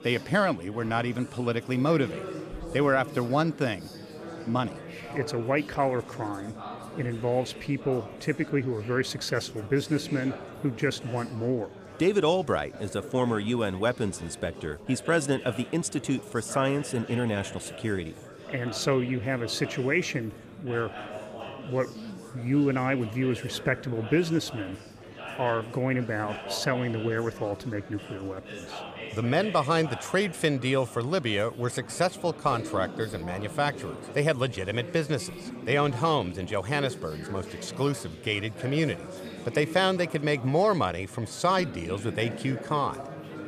They apparently were not even politically motivated. They were after one thing money. It's a white collar crime. It involves people typically who are very successful businessmen who just want more. David Albright is a former UN weapons inspector. He's president of the Institute for Science and International Security. And so you have a situation where what you and I would view as respectable businessmen are going about selling the wherewithal to make nuclear weapons. The men behind the TradeFin deal for Libya were successful contractors and manufacturers. They had legitimate businesses. They owned homes in Johannesburg's most exclusive gated communities, but they found they could make more money from side deals with AQ Khan,